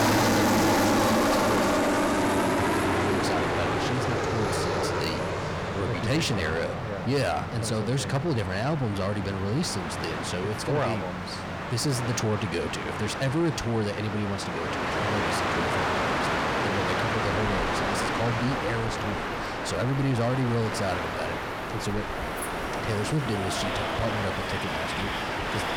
a hyped up tour. Like everybody wants to go to this tour, right? Everybody's been real excited about it. And she has not toured since the the reputation, reputation era. Yet. Yeah. And what so I'm there's saying. a couple of different albums already been released since then. So like it's four gonna albums. be This is the tour to go to. If there's ever a tour that anybody wants to go to, it's a legacy tour from an artist that where they cover their whole heiress, and this is called the Heiress Tour. So everybody's already real excited about it. And so what Taylor Swift did was she t- partnered up with Ticketmaster because